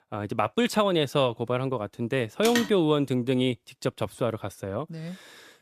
아 이제 맞불 차원에서 고발한 것 같은데 서용교 의원 등등이 직접 접수하러 갔어요.